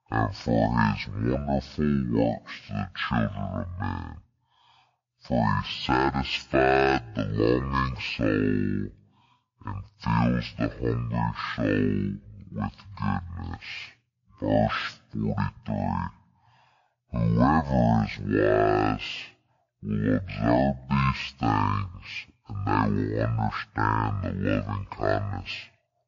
and for his wonderful works to the children of men. For he satisfied the longing soul and fills the hungry soul with goodness. Verse 43. Whoever is wise will observe these things and they will understand the loving kindness